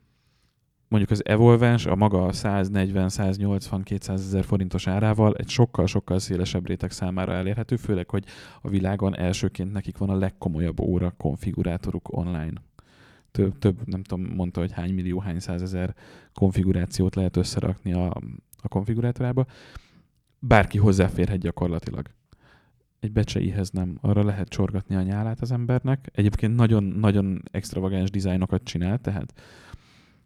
mondjuk az Evolvens a maga 140, 180, 200 ezer forintos árával egy sokkal-sokkal szélesebb réteg számára elérhető, főleg, hogy a világon elsőként nekik van a legkomolyabb óra konfigurátoruk online. Több, több, nem tudom, mondta, hogy hány millió, hány százezer konfigurációt lehet összerakni a, a konfigurátorába. Bárki hozzáférhet gyakorlatilag egy becseihez nem. Arra lehet csorgatni a nyálát az embernek. Egyébként nagyon-nagyon extravagáns dizájnokat csinál, tehát